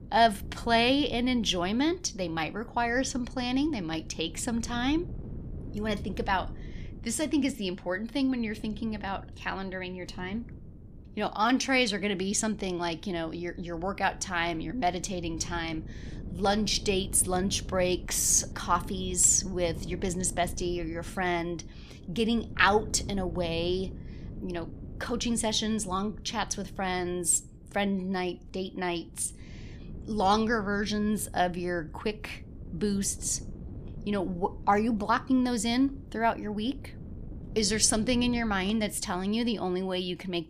of play and enjoyment they might require some planning they might take some time you want to think about this i think is the important thing when you're thinking about calendaring your time you know entrees are going to be something like you know your your workout time your meditating time Lunch dates, lunch breaks, coffees with your business bestie or your friend, getting out and away, you know, coaching sessions, long chats with friends, friend night, date nights, longer versions of your quick boosts. You know, w- are you blocking those in throughout your week? Is there something in your mind that's telling you the only way you can